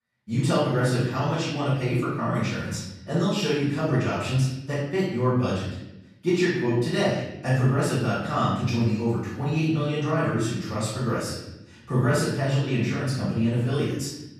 You tell Progressive how much you want to pay for car insurance, and they'll show you coverage options that fit your budget. Get your quote today at progressive.com to join the over 28 million drivers who trust Progressive. Progressive Casualty Insurance Company and Affiliates.